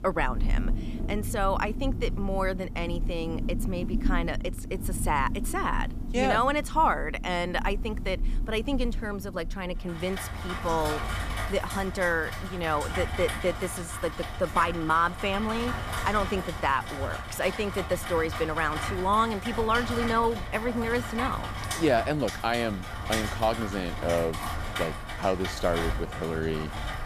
around him. And so I think that more than anything, it's maybe kind of it's it's a sad it's sad. Yeah. you know and it's hard. And I think that but I think in terms of like trying to convince people that Hunter, you know that that, that this is like the the Biden mob family, I don't think that that works. I think that the story's been around too long and people largely know everything there is to know yeah and look, i am I am cognizant of like how this started with Hillary.